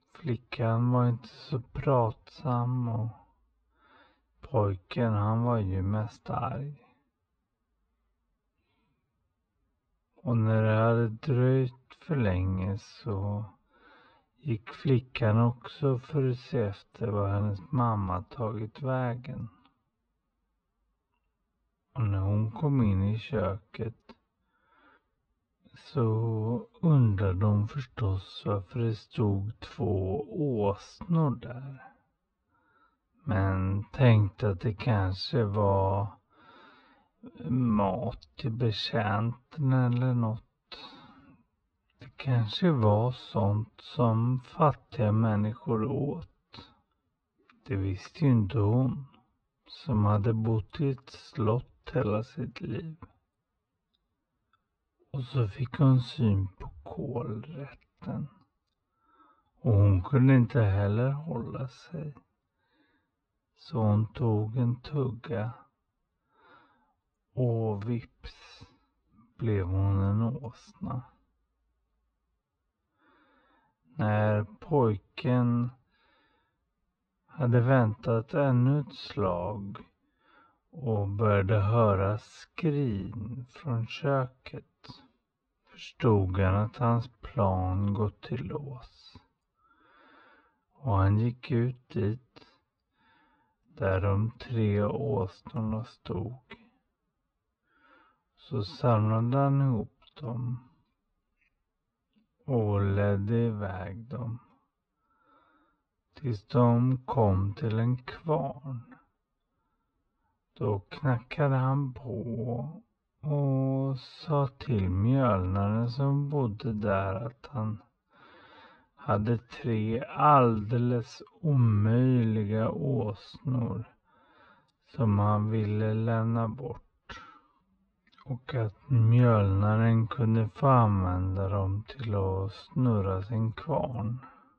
flickan var inte så pratsam och pojken han var ju mest arg. Och när det hade dröjt för länge så gick flickan också för att se efter vad hennes mamma tagit vägen. Och när hon kom in i köket så undrade hon förstås varför det stod två åsnor där. Men tänkte att det kanske var mat till betjänten eller något. Det kanske var sånt som fattiga människor åt. Det visste ju inte hon, som hade bott i ett slott hela sitt liv. Och så fick hon syn på kolrätten. Och hon kunde inte heller hålla sig. Så hon tog en tugga. Och vips blev hon en åsna. När pojken hade väntat ännu ett slag och började höra skrin från köket förstod han att hans plan gått till lås. Och han gick ut dit där de tre åsnorna stod. Så samlade han ihop dem och ledde iväg dem. Tills de kom till en kvarn. Då knackade han på och sa till mjölnaren som bodde där att han hade tre alldeles omöjliga åsnor som han ville lämna bort och att mjölnaren kunde få använda dem till att snurra sin kvarn.